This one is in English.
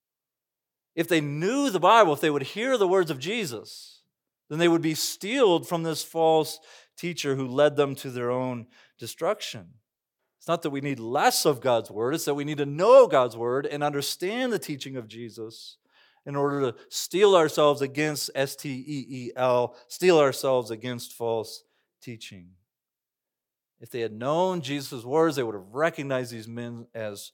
if they knew the bible if they would hear the words of jesus then they would be stealed from this false teacher who led them to their own destruction it's not that we need less of god's word it's that we need to know god's word and understand the teaching of jesus in order to steel ourselves against s-t-e-e-l steel ourselves against false teaching if they had known Jesus' words, they would have recognized these men as